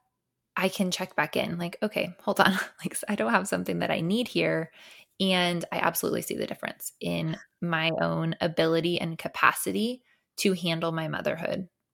I can check back in like okay, hold on. like I don't have something that I need here and i absolutely see the difference in my own ability and capacity to handle my motherhood